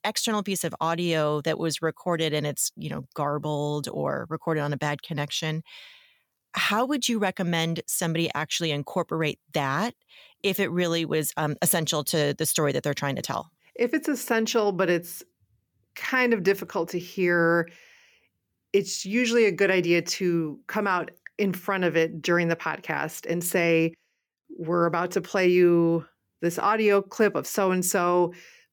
external piece of audio that was recorded and it's, you know, garbled or recorded on a bad connection. How would you recommend somebody actually incorporate that if it really was um, essential to the story that they're trying to tell? If it's essential, but it's kind of difficult to hear, it's usually a good idea to come out in front of it during the podcast and say, We're about to play you this audio clip of so and so